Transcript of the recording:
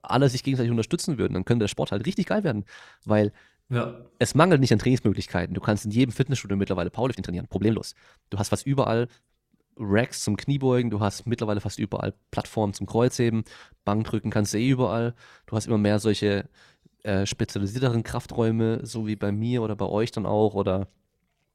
alle sich gegenseitig unterstützen würden, dann könnte der Sport halt richtig geil werden, weil ja. Es mangelt nicht an Trainingsmöglichkeiten. Du kannst in jedem Fitnessstudio mittlerweile Paul trainieren. Problemlos. Du hast fast überall Racks zum Kniebeugen, du hast mittlerweile fast überall Plattformen zum Kreuzheben, Bankdrücken kannst du eh überall. Du hast immer mehr solche äh, spezialisierteren Krafträume, so wie bei mir oder bei euch dann auch, oder